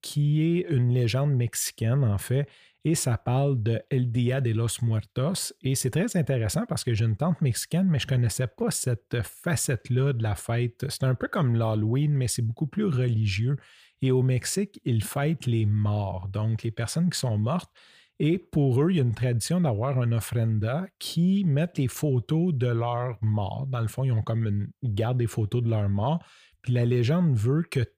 qui est une légende mexicaine, en fait, et ça parle de El Dia de los Muertos. Et c'est très intéressant parce que j'ai une tante mexicaine, mais je ne connaissais pas cette facette-là de la fête. C'est un peu comme l'Halloween, mais c'est beaucoup plus religieux. Et au Mexique, ils fêtent les morts, donc les personnes qui sont mortes. Et pour eux, il y a une tradition d'avoir un ofrenda qui met les photos de leur mort. Dans le fond, ils ont comme une. gardent des photos de leur mort. Puis la légende veut que